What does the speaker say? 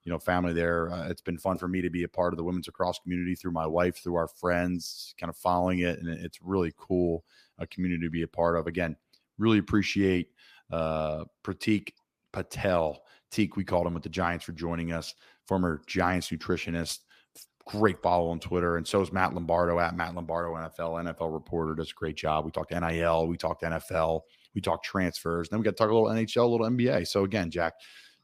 you know, family there. Uh, it's been fun for me to be a part of the women's across community through my wife, through our friends, kind of following it, and it's really cool—a community to be a part of. Again, really appreciate uh, Pratik Patel. Teek, we called him with the Giants for joining us, former Giants nutritionist. Great follow on Twitter. And so is Matt Lombardo at Matt Lombardo NFL NFL reporter. Does a great job. We talked NIL, we talked NFL, we talked transfers, then we got to talk a little NHL, a little NBA. So again, Jack,